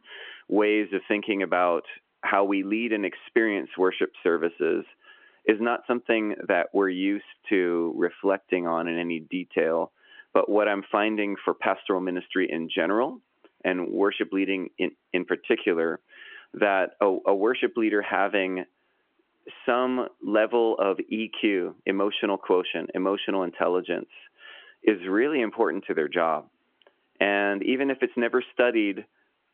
ways of thinking about how we lead and experience worship services is not something that we're used to reflecting on in any detail. But what I'm finding for pastoral ministry in general and worship leading in, in particular, that a, a worship leader having some level of EQ, emotional quotient, emotional intelligence, is really important to their job, and even if it's never studied,